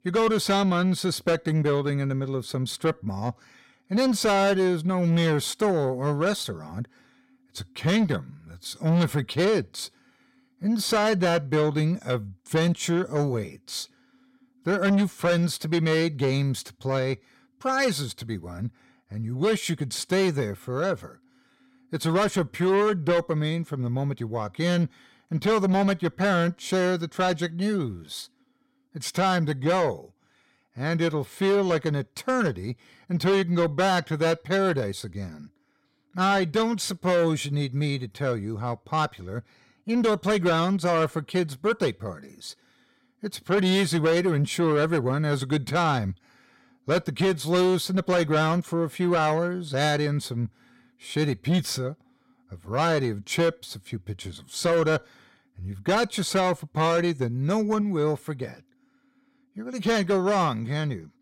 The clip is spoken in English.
You go to some unsuspecting building in the middle of some strip mall, and inside is no mere store or restaurant. It's a kingdom that's only for kids. Inside that building, adventure awaits. There are new friends to be made, games to play, prizes to be won, and you wish you could stay there forever. It's a rush of pure dopamine from the moment you walk in until the moment your parents share the tragic news. It's time to go, and it'll feel like an eternity until you can go back to that paradise again. I don't suppose you need me to tell you how popular indoor playgrounds are for kids' birthday parties. It's a pretty easy way to ensure everyone has a good time. Let the kids loose in the playground for a few hours, add in some Shitty pizza, a variety of chips, a few pitchers of soda, and you've got yourself a party that no one will forget. You really can't go wrong, can you?